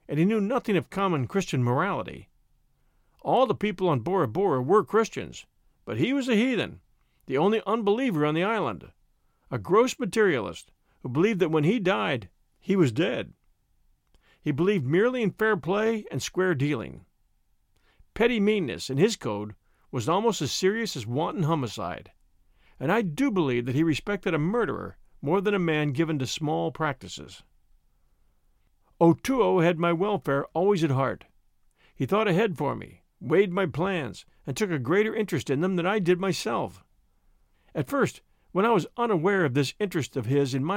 AND HE KNEW NOTHING OF COMMON CHRISTIAN MORALITY. ALL THE PEOPLE ON BORA BORA WERE CHRISTIANS, BUT HE WAS A HEATHEN, THE ONLY UNBELIEVER ON THE ISLAND, A GROSS MATERIALIST, who believed that when he died he was dead. He believed merely in fair play and square dealing. Petty meanness in his code was almost as serious as wanton homicide, and I do believe that he respected a murderer more than a man given to small practices. Otuo had my welfare always at heart. He thought ahead for me, weighed my plans, and took a greater interest in them than I did myself. At first, when I was unaware of this interest of his in